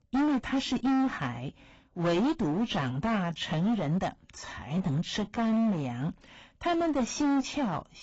因为他是婴孩；唯独长大成人的，才能吃干粮。他们的心窍